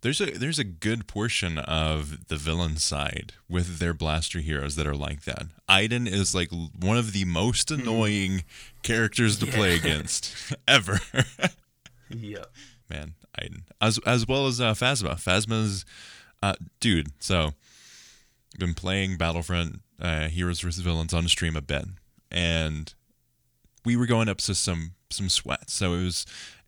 a there's a good portion of the villain side with their blaster heroes that are like that. Aiden is like one of the most annoying characters to yeah. play against ever. yeah, man, Aiden. as as well as uh, Phasma. Phasma's, uh, dude. So. Been playing Battlefront uh, Heroes vs. Villains on the stream a bit, and we were going up to some some sweat. So